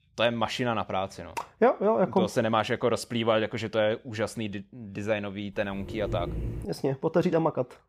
to je mašina na práci, no. Jo, jo, jako... To se nemáš jako rozplývat, jako že to je úžasný di- designový tenonky a tak. Jasně, potaří a makat.